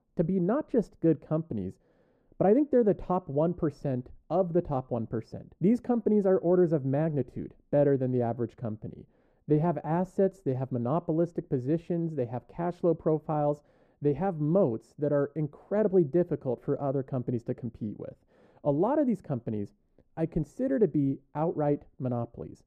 to be not just good companies, but I think they're the top 1% of the top 1%. These companies are orders of magnitude better than the average company. They have assets, they have monopolistic positions, they have cash flow profiles, they have moats that are incredibly difficult for other companies to compete with. A lot of these companies. I consider to be outright monopolies.